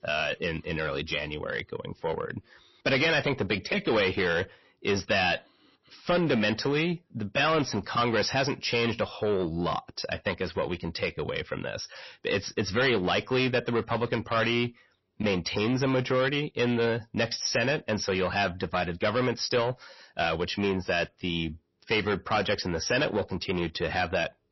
uh, in, in early January going forward. But again, I think the big takeaway here is that fundamentally, the balance in Congress hasn't changed a whole lot. I think is what we can take away from this. It's it's very likely that the Republican Party. Maintains a majority in the next Senate. And so you'll have divided government still, uh, which means that the favored projects in the Senate will continue to have that